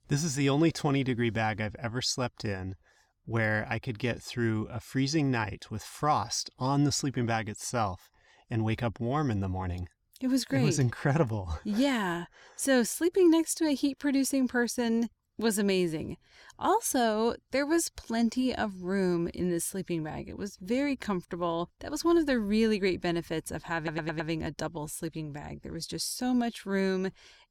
This is the only 20 degree bag I've ever slept in where I could get through a freezing night with frost on the sleeping bag itself. And wake up warm in the morning. It was great. It was incredible. Yeah. So, sleeping next to a heat producing person was amazing. Also, there was plenty of room in this sleeping bag. It was very comfortable. That was one of the really great benefits of having a double sleeping bag. There was just so much room,